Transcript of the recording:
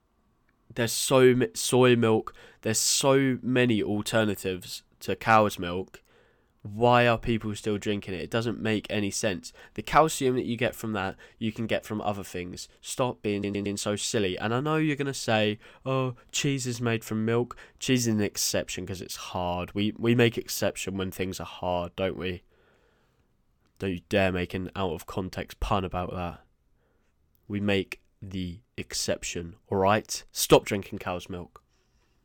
there's so, soy milk there's so many alternatives to cow's milk why are people still drinking it? It doesn't make any sense. The calcium that you get from that, you can get from other things. Stop being so silly. And I know you're gonna say, oh, cheese is made from milk. Cheese is an exception because it's hard. We we make exception when things are hard, don't we? Don't you dare make an out-of-context pun about that. We make the exception, alright? Stop drinking cow's milk.